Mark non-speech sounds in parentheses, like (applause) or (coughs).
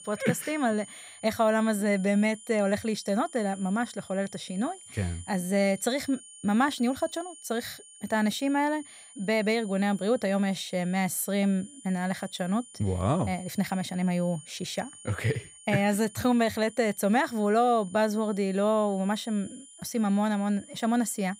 (coughs) על איך העולם הזה באמת הולך להשתנות אלא ממש לחולל את השינוי okay. אז אה, צריך ממש ניהול חדשנות צריך. את האנשים האלה ب- בארגוני הבריאות היום יש 120 מנהלי חדשנות לפני חמש שנים היו שישה okay. (laughs) אז זה תחום בהחלט צומח והוא לא באז וורדי לא הוא ממש עושים המון המון יש המון עשייה